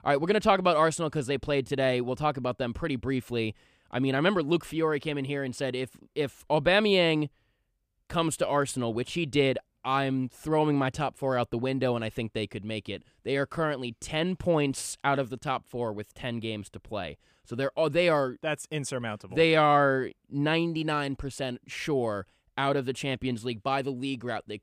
right we're going to talk about Arsenal because they played today we'll talk about them pretty briefly I mean I remember Luke Fiore came in here and said if if Aubameyang comes to Arsenal which he did I'm throwing my top four out the window, and I think they could make it. They are currently 10 points out of the top four with 10 games to play. So they're, oh, they are. That's insurmountable. They are 99% sure out of the Champions League by the league route. They